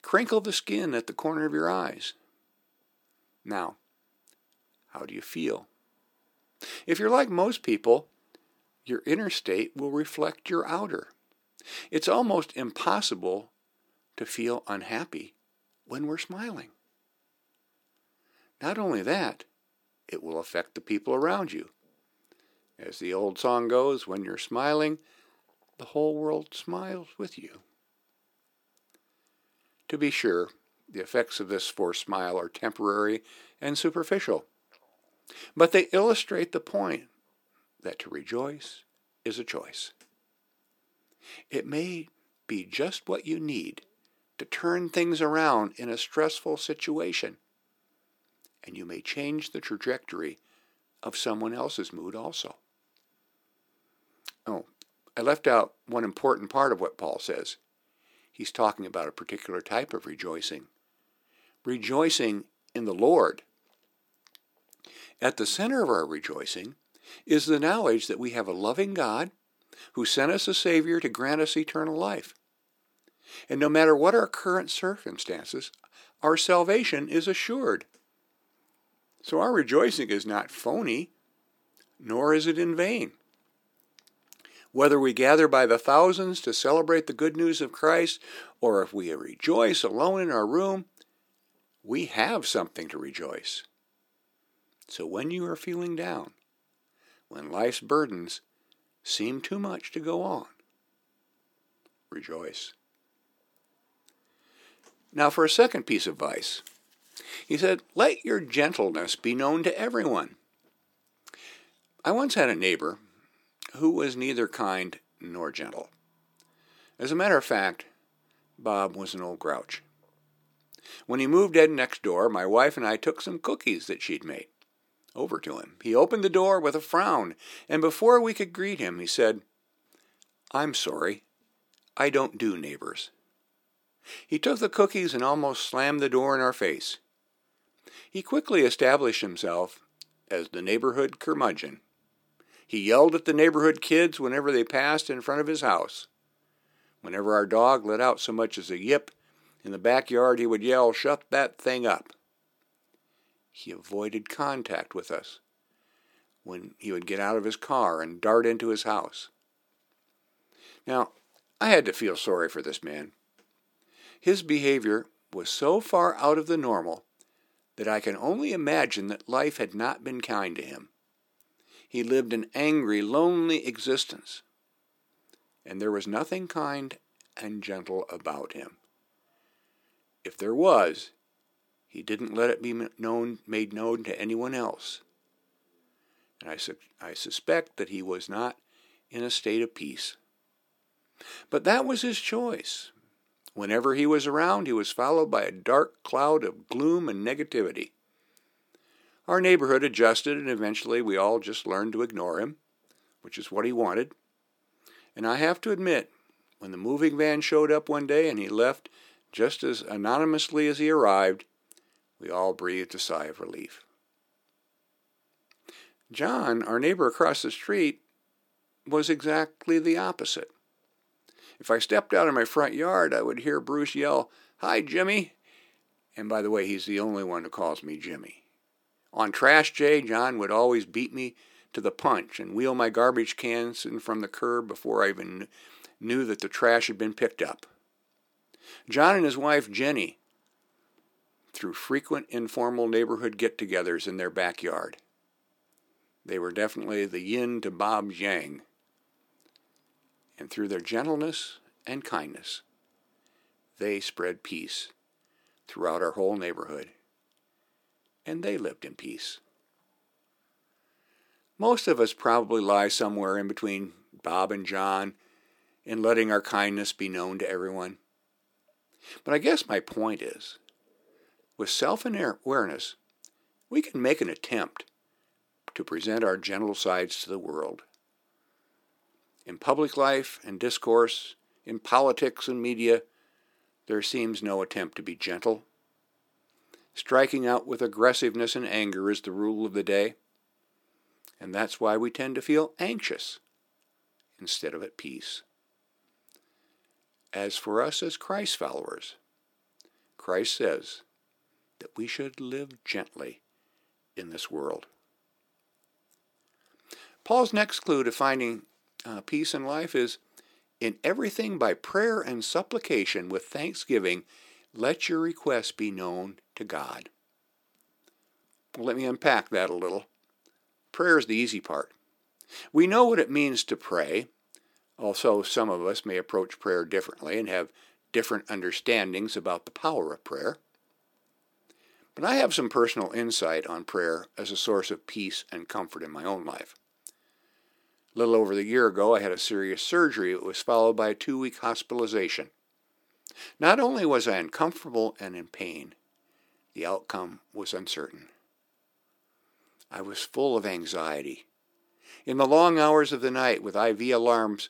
Crinkle the skin at the corner of your eyes. Now, how do you feel? If you're like most people, your inner state will reflect your outer. It's almost impossible to feel unhappy when we're smiling. Not only that, it will affect the people around you. As the old song goes, when you're smiling, the whole world smiles with you. To be sure, the effects of this forced smile are temporary and superficial, but they illustrate the point. That to rejoice is a choice. It may be just what you need to turn things around in a stressful situation, and you may change the trajectory of someone else's mood also. Oh, I left out one important part of what Paul says. He's talking about a particular type of rejoicing: rejoicing in the Lord. At the center of our rejoicing, is the knowledge that we have a loving God who sent us a Savior to grant us eternal life. And no matter what our current circumstances, our salvation is assured. So our rejoicing is not phony, nor is it in vain. Whether we gather by the thousands to celebrate the good news of Christ, or if we rejoice alone in our room, we have something to rejoice. So when you are feeling down, when life's burdens seem too much to go on, rejoice. Now, for a second piece of advice, he said, let your gentleness be known to everyone. I once had a neighbor who was neither kind nor gentle. As a matter of fact, Bob was an old grouch. When he moved in next door, my wife and I took some cookies that she'd made. Over to him. He opened the door with a frown, and before we could greet him, he said, I'm sorry, I don't do neighbors. He took the cookies and almost slammed the door in our face. He quickly established himself as the neighborhood curmudgeon. He yelled at the neighborhood kids whenever they passed in front of his house. Whenever our dog let out so much as a yip in the backyard, he would yell, Shut that thing up. He avoided contact with us when he would get out of his car and dart into his house. Now, I had to feel sorry for this man. His behavior was so far out of the normal that I can only imagine that life had not been kind to him. He lived an angry, lonely existence, and there was nothing kind and gentle about him. If there was, he didn't let it be known made known to anyone else, and i su- I suspect that he was not in a state of peace, but that was his choice whenever he was around. He was followed by a dark cloud of gloom and negativity. Our neighborhood adjusted, and eventually we all just learned to ignore him, which is what he wanted and I have to admit when the moving van showed up one day and he left just as anonymously as he arrived we all breathed a sigh of relief john our neighbor across the street was exactly the opposite if i stepped out of my front yard i would hear bruce yell hi jimmy and by the way he's the only one who calls me jimmy on trash day john would always beat me to the punch and wheel my garbage cans in from the curb before i even knew that the trash had been picked up john and his wife jenny through frequent informal neighborhood get-togethers in their backyard. they were definitely the yin to bob yang and through their gentleness and kindness they spread peace throughout our whole neighborhood and they lived in peace. most of us probably lie somewhere in between bob and john in letting our kindness be known to everyone but i guess my point is. With self awareness, we can make an attempt to present our gentle sides to the world. In public life and discourse, in politics and media, there seems no attempt to be gentle. Striking out with aggressiveness and anger is the rule of the day, and that's why we tend to feel anxious instead of at peace. As for us as Christ followers, Christ says, that we should live gently in this world. Paul's next clue to finding uh, peace in life is, in everything by prayer and supplication with thanksgiving, let your requests be known to God. Well, let me unpack that a little. Prayer is the easy part. We know what it means to pray. Also, some of us may approach prayer differently and have different understandings about the power of prayer. But I have some personal insight on prayer as a source of peace and comfort in my own life. A little over a year ago, I had a serious surgery, it was followed by a 2-week hospitalization. Not only was I uncomfortable and in pain, the outcome was uncertain. I was full of anxiety. In the long hours of the night with IV alarms